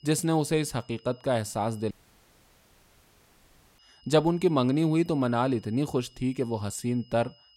جس نے اسے اس حقیقت کا احساس دلایا جب ان کی منگنی ہوئی تو منال اتنی خوش تھی کہ وہ حسین تر